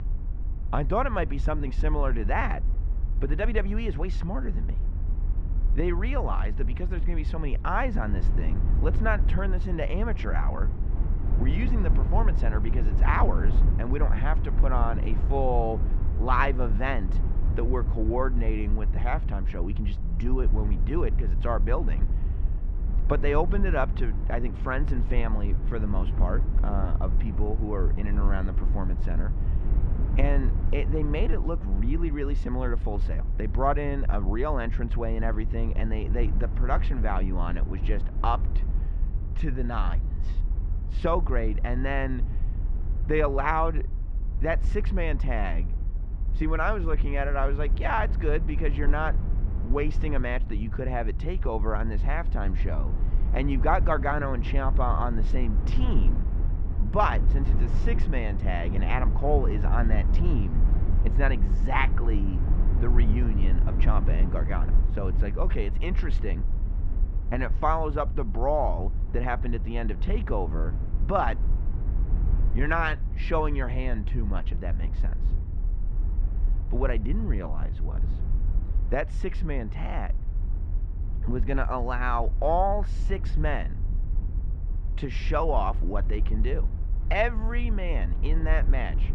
I thought it might be something similar to that, but the WWE is way smarter than me. They realized that because there's going to be so many eyes on this thing, let's not turn this into amateur hour. We're using the performance center because it's ours, and we don't have to put on a full live event that we're coordinating with the halftime show. We can just do it when we do it because it's our building. But they opened it up to, I think, friends and family for the most part uh, of people who are in and around the performance center and it, they made it look really really similar to full sail they brought in a real entranceway and everything and they, they the production value on it was just upped to the nines so great and then they allowed that six man tag see when i was looking at it i was like yeah it's good because you're not wasting a match that you could have it take over on this halftime show and you've got gargano and Ciampa on the same team but since it's a six man tag and Adam Cole is on that team, it's not exactly the reunion of Ciampa and Gargano. So it's like, okay, it's interesting. And it follows up the brawl that happened at the end of TakeOver, but you're not showing your hand too much, if that makes sense. But what I didn't realize was that six man tag was going to allow all six men. To show off what they can do. Every man in that match